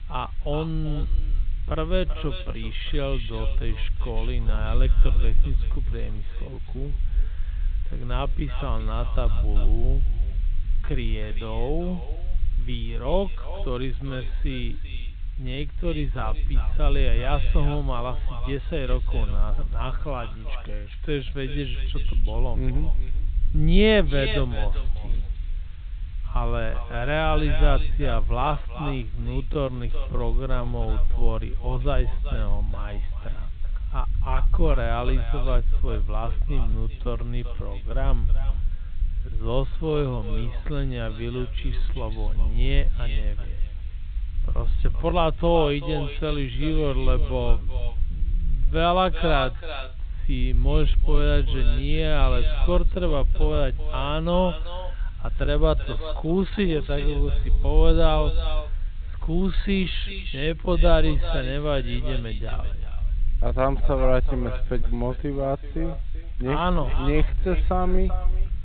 a on prvé, čo prišiel do tej školy na elektrotechnickú priemyslovku, tak napísal na tabulu kriedov výrok, ktorý sme si niektorí zapísali a ja som ho mal asi 10 rokov na chladničke. Chceš vedieť, čo to bolo? Mhm. Nie vedomosti ale realizácia vlastných vnútorných programov tvorí ozajstného majstra. A ako realizovať svoj vlastný vnútorný program? Zo svojho myslenia vylúčiš slovo nie a neviem. Proste podľa toho ide celý život, lebo veľakrát si môžeš povedať, že nie, ale skôr treba povedať áno a treba to skúsiť. A tak ako si povedal, skúsiš, nepodarí sa, nevadí, ideme ďalej. A tam sa vrátime späť k motivácii. Nechce, áno. Nechce sami,